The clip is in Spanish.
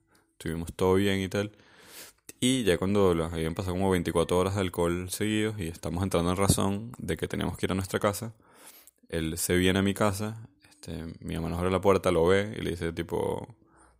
estuvimos todo bien y tal. Y ya cuando dobló, habían pasado como 24 horas de alcohol seguidos y estamos entrando en razón de que teníamos que ir a nuestra casa, él se viene a mi casa. Este, mi mamá nos abre la puerta, lo ve y le dice: Tipo,